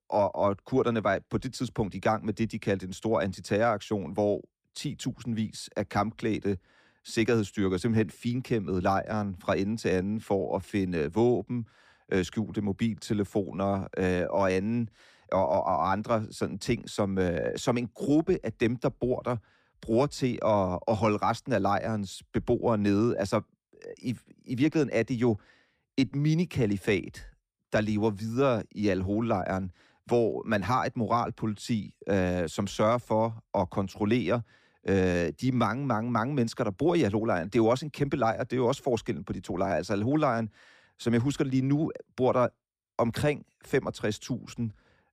og, og kurderne var på det tidspunkt i gang med det, de kaldte en stor antiterroraktion, hvor 10.000 vis af kampklædte sikkerhedsstyrker, simpelthen finkæmmede lejren fra ende til anden, for at finde våben, øh, skjulte mobiltelefoner øh, og anden. Og, og, og andre sådan ting, som, øh, som en gruppe af dem, der bor der, bruger til at, at holde resten af lejrens beboere nede. Altså, i, i virkeligheden er det jo et minikalifat, der lever videre i al hvor man har et moralpoliti, øh, som sørger for at kontrollere øh, de mange, mange, mange mennesker, der bor i al Det er jo også en kæmpe lejr, det er jo også forskellen på de to lejre. al som jeg husker lige nu, bor der omkring 65.000